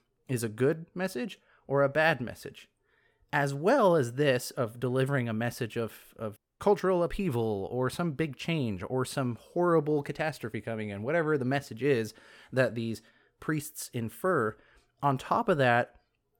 is a good message or a bad message. As well as this of delivering a message of, of, Cultural upheaval, or some big change, or some horrible catastrophe coming in, whatever the message is that these priests infer. On top of that,